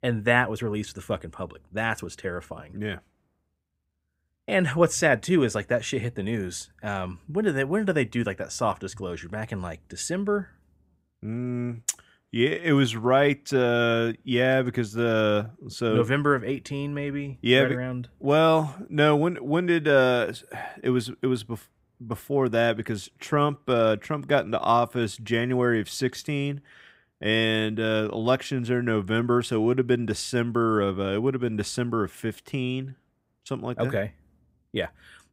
and that was released to the fucking public. That's what's terrifying. Yeah. And what's sad too is like that shit hit the news. Um, when did they? When did they do like that soft disclosure back in like December? Mm, yeah, it was right. Uh, yeah, because the so November of eighteen maybe. Yeah, right but, around. Well, no. When? When did? Uh, it was. It was before. Before that, because Trump, uh, Trump got into office January of sixteen, and uh, elections are November, so it would have been December of uh, it would have been December of fifteen, something like that. Okay, yeah,